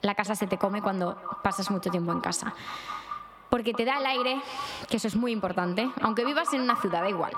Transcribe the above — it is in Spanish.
la casa se te come cuando pasas mucho tiempo en casa. Porque te da el aire, que eso es muy importante, aunque vivas en una ciudad, da igual.